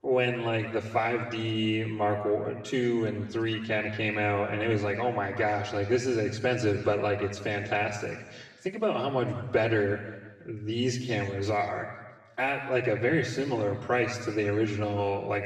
when like the 5d mark ii and 3 kind of came out and it was like oh my gosh like this is expensive but like it's fantastic think about how much better these cameras are at like a very similar price to the original, like